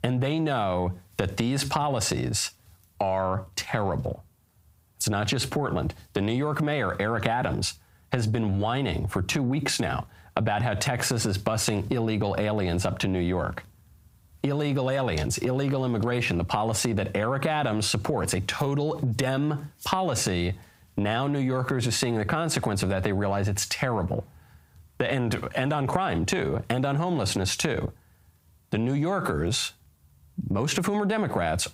And they know that these policies are terrible. It's not just Portland. The New York mayor, Eric Adams- has been whining for two weeks now about how Texas is busing illegal aliens up to New York. Illegal aliens, illegal immigration, the policy that Eric Adams supports, a total Dem policy. Now New Yorkers are seeing the consequence of that. They realize it's terrible. The, and, and on crime, too. And on homelessness, too. The New Yorkers, most of whom are Democrats,